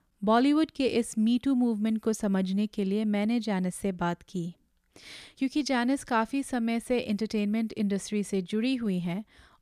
बॉलीवुड के इस me too movement को समझने के लिए मैंने जैनिस से बात की क्योंकि जैनिस काफ़ी समय से इंटरटेनमेंट इंडस्ट्री से जुड़ी हुई हैं